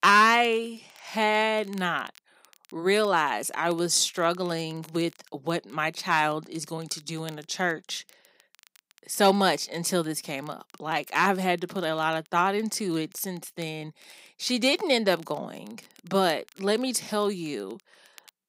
i had not realized i was struggling with what my child is going to do in the church so much until this came up. Like, I've had to put a lot of thought into it since then. She didn't end up going, but let me tell you